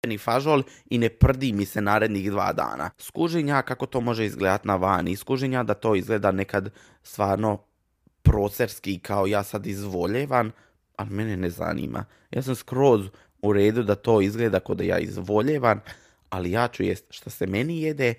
ni i ne prdi mi se narednih dva dana. Skuženja kako to može izgledat na vani, skuženja da to izgleda nekad stvarno procerski kao ja sad izvoljevan, ali mene ne zanima. Ja sam skroz u redu da to izgleda kod ja izvoljevan, ali ja ću jest što se meni jede,